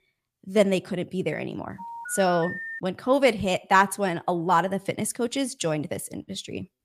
Then they couldn't be there anymore. So when COVID hit, that's when a lot of the fitness coaches joined this industry